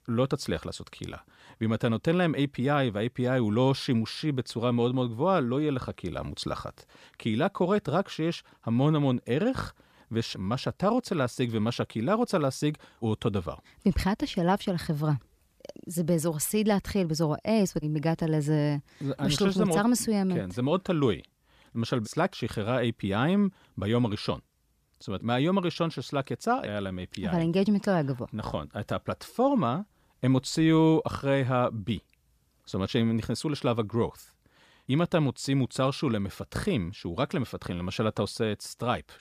לא תצליח לעשות קהילה. ואם אתה נותן להם API, וה-API הוא לא שימושי בצורה מאוד מאוד גבוהה, לא יהיה לך קהילה מוצלחת. קהילה קורית רק כשיש המון המון ערך, ומה שאתה רוצה להשיג ומה שהקהילה רוצה להשיג, הוא אותו דבר. מבחינת השלב של החברה, זה באזור ה-seed להתחיל, באזור ה-A, אם הגעת לאיזה איזה... משלוש לא מוצר מאוד, מסוימת. כן, זה מאוד תלוי. למשל, Slack שחררה API'ים ביום הראשון. זאת אומרת, מהיום הראשון שסלאק יצר היה להם API. אבל אינגייג'מנט yeah. לא היה גבוה. נכון. את הפלטפורמה הם הוציאו אחרי ה-B. זאת אומרת שהם נכנסו לשלב ה-growth. אם אתה מוציא מוצר שהוא למפתחים, שהוא רק למפתחים, למשל אתה עושה את סטרייפ,